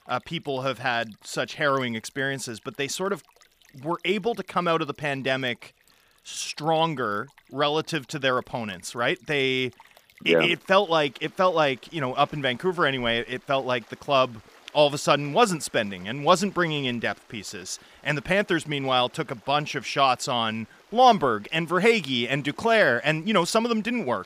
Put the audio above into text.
uh, people have had such harrowing experiences, but they sort of were able to come out of the pandemic stronger relative to their opponents, right? They it, yeah. it felt like it felt like, you know, up in Vancouver anyway, it felt like the club all of a sudden wasn't spending and wasn't bringing in depth pieces. And the Panthers meanwhile took a bunch of shots on Lomberg and Verhaeghe and Duclair and you know, some of them didn't